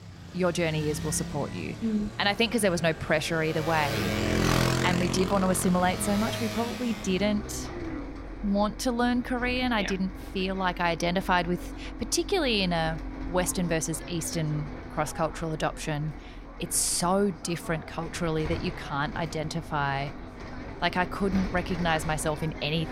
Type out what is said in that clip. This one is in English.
your journey is, we'll support you. Mm-hmm. And I think cuz there was no pressure either way and we did want to assimilate so much, we probably didn't want to learn Korean. Yeah. I didn't feel like I identified with particularly in a Western versus Eastern cross cultural adoption. It's so different culturally that you can't identify. Like, I couldn't recognize myself in